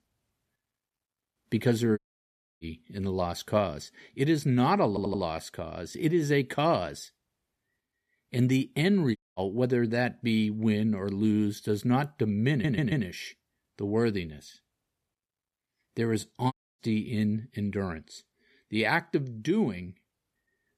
Because there is purity in the lost cause. It is not a lost cause. It is a cause. And the end result, whether that be win or lose, does not diminish the worthiness. There is honesty in endurance. The act of doing